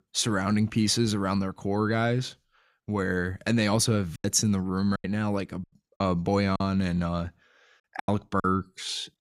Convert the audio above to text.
surrounding pieces around their core guys. Where and they also have vets in the room right now, like a, a boy on and uh, Alec Burks